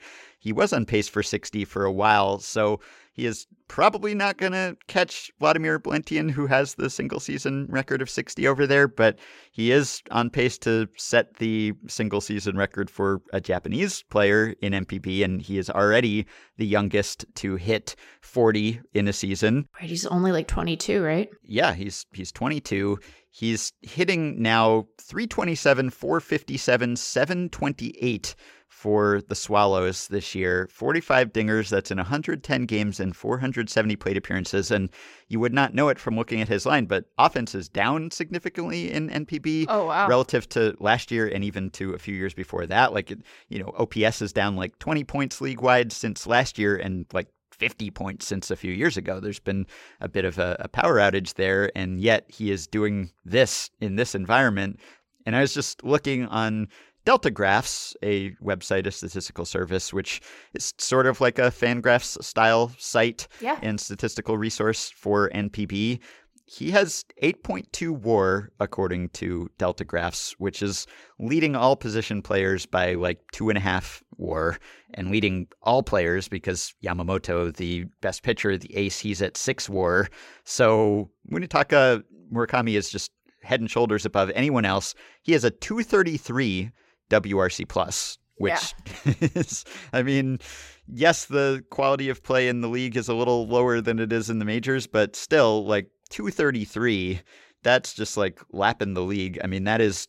he was on pace for 60 for a while. So, he is probably not going to catch Vladimir Blentian who has the single season record of 60 over there, but he is on pace to set the single season record for a Japanese player in MPP and he is already the youngest to hit 40 in a season. Right, he's only like 22, right? Yeah, he's he's 22. He's hitting now 327 457 728. For the Swallows this year, 45 dingers. That's in 110 games and 470 plate appearances. And you would not know it from looking at his line, but offense is down significantly in NPB oh, wow. relative to last year and even to a few years before that. Like, you know, OPS is down like 20 points league wide since last year and like 50 points since a few years ago. There's been a bit of a power outage there. And yet he is doing this in this environment. And I was just looking on. Delta Graphs, a website, a statistical service, which is sort of like a fangraphs style site yeah. and statistical resource for NPB. He has 8.2 war according to Delta Graphs, which is leading all position players by like two and a half war and leading all players because Yamamoto, the best pitcher, the ace, he's at six war. So Munitaka Murakami is just head and shoulders above anyone else. He has a 233. WRC plus which yeah. is i mean yes the quality of play in the league is a little lower than it is in the majors but still like 233 that's just like lapping the league i mean that is